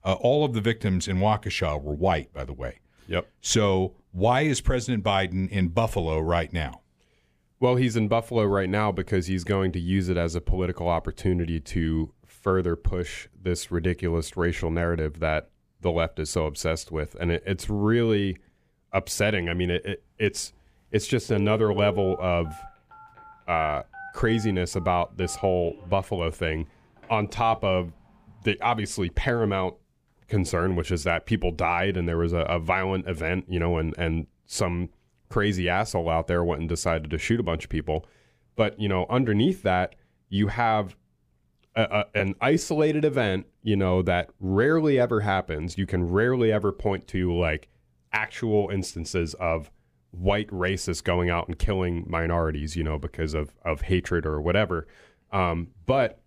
uh, all of the victims in Waukesha were white, by the way. Yep. So why is President Biden in Buffalo right now? Well, he's in Buffalo right now because he's going to use it as a political opportunity to further push this ridiculous racial narrative that the left is so obsessed with. And it, it's really upsetting. I mean, it, it, it's it's just another level of uh, craziness about this whole Buffalo thing on top of the obviously paramount concern, which is that people died and there was a, a violent event, you know, and, and some. Crazy asshole out there went and decided to shoot a bunch of people, but you know, underneath that, you have a, a, an isolated event. You know that rarely ever happens. You can rarely ever point to like actual instances of white racists going out and killing minorities. You know because of of hatred or whatever. Um, but